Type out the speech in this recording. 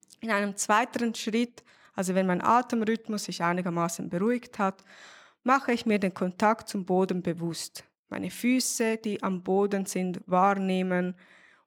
In einem zweiten Schritt, also wenn mein Atemrhythmus sich einigermaßen beruhigt hat, mache ich mir den Kontakt zum Boden bewusst. Meine Füße, die am Boden sind, wahrnehmen.